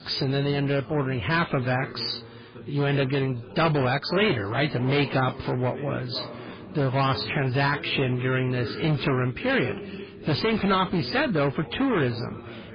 X and then they end up ordering half of X, you end up getting double X later, right? To make up for what was the lost transaction during this interim period. The same cannot be said, though, for tourism.